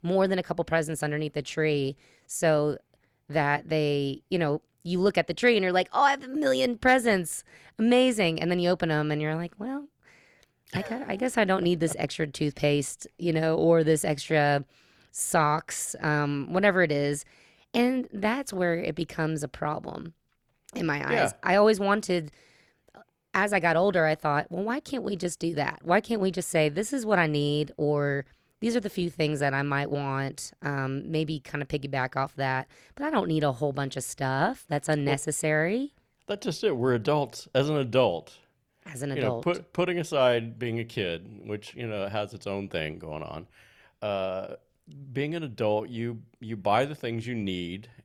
more than a couple presents underneath the tree so that they you know you look at the tree and you're like oh i have a million presents amazing and then you open them and you're like well I, gotta, I guess i don't need this extra toothpaste you know or this extra socks um whatever it is and that's where it becomes a problem in my eyes yeah. i always wanted as i got older i thought well why can't we just do that why can't we just say this is what i need or these are the few things that I might want, um, maybe kind of piggyback off that. But I don't need a whole bunch of stuff that's unnecessary. Well, that's just it. We're adults as an adult. As an adult. Know, put, putting aside being a kid, which you know has its own thing going on. Uh, being an adult, you you buy the things you need